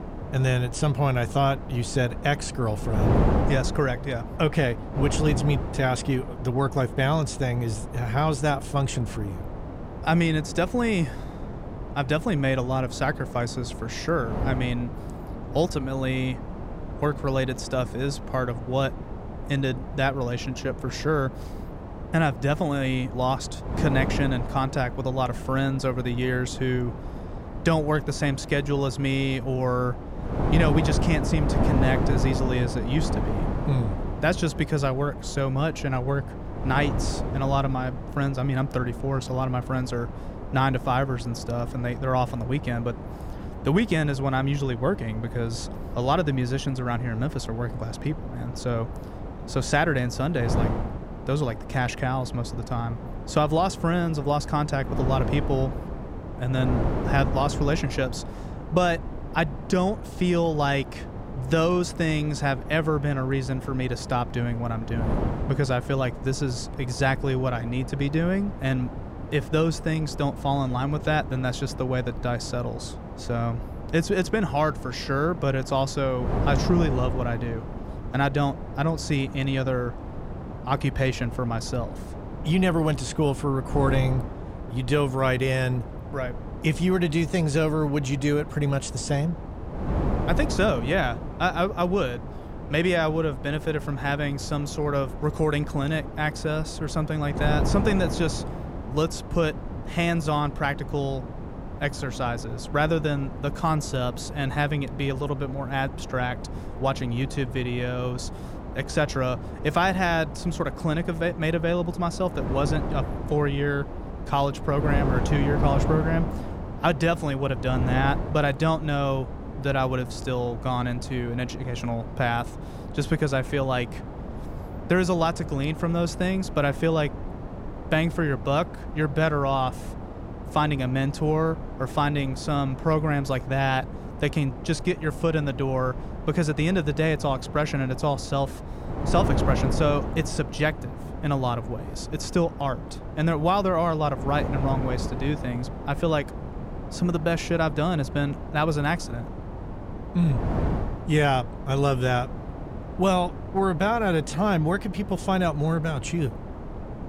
and then at some point, I thought you said ex girlfriend. Yes, correct. Yeah. Okay. Which leads me to ask you the work life balance thing is how's that function for you? I mean, it's definitely, I've definitely made a lot of sacrifices for sure. I mean, ultimately, work related stuff is part of what ended that relationship for sure. And I've definitely lost connection and contact with a lot of friends over the years who don't work the same schedule as me or, you know, we just can't seem to connect as easily as it used to be. Mm. That's just because I work so much and I work nights. And a lot of my friends I mean, I'm 34, so a lot of my friends are nine to fivers and stuff, and they, they're off on the weekend. But the weekend is when I'm usually working because a lot of the musicians around here in Memphis are working class people, man. So, so Saturday and Sunday is like those are like the cash cows most of the time. So I've lost friends, I've lost contact with a lot of people, and then had lost relationships. But I don't feel like those things have ever been a reason for me to stop doing what I'm doing because I feel like this is exactly what I need to be doing. And if those things don't fall in line with that, then that's just the way the dice settles. So it's it's been hard for sure, but it's also I truly love what I do. And I don't I don't see any other occupation for myself. You never went to school for recording, you dove right in. Right. If you were to do things over, would you do it pretty much the same? I think so. Yeah, I, I I would. Maybe I would have benefited from having some sort of recording clinic access or something like that. Something that's just let's put hands-on, practical exercises rather than the concepts and having it be a little bit more abstract. Watching YouTube videos, etc. If I had had some sort of clinic av- made available to myself that wasn't a four-year college program or a two-year college program i definitely would have done that but i don't know that i would have still gone into an educational path just because i feel like there is a lot to glean from those things but i feel like bang for your buck you're better off finding a mentor or finding some programs like that that can just get your foot in the door because at the end of the day it's all expression and it's all self Self expression. So it's subjective in a lot of ways. It's still art. And there, while there are a lot of right and wrong ways to do things, I feel like some of the best shit I've done has been that was an accident. Mm. Yeah, I love that. Well, we're about out of time. Where can people find out more about you?